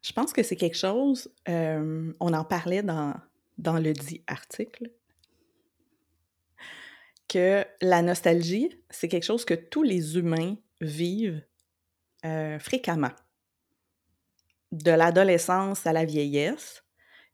je pense que c'est quelque chose, euh, on en parlait dans, dans le dit article, que la nostalgie, c'est quelque chose que tous les humains vivent euh, fréquemment, de l'adolescence à la vieillesse,